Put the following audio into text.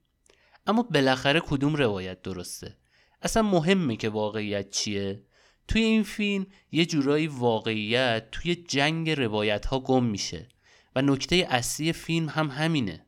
اما بالاخره کدوم روایت درسته اصلا مهمه که واقعیت چیه توی این فیلم یه جورایی واقعیت توی جنگ روایت ها گم میشه و نکته اصلی فیلم هم همینه